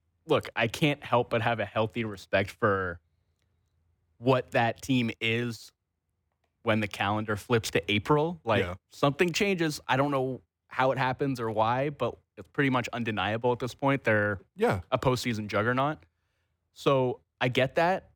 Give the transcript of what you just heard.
look, I can't help but have a healthy respect for what that team is when the calendar flips to April. Like yeah. something changes. I don't know how it happens or why, but it's pretty much undeniable at this point. They're yeah. a postseason juggernaut. So I get that,